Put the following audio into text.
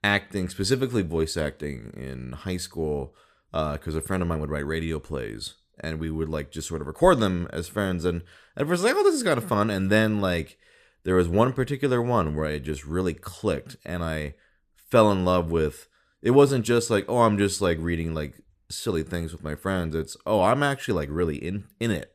acting, specifically voice acting, in high school because uh, a friend of mine would write radio plays and we would like just sort of record them as friends and at first like oh this is kind of fun and then like there was one particular one where I just really clicked and I fell in love with. It wasn't just like, oh, I'm just like reading like silly things with my friends. It's oh I'm actually like really in in it.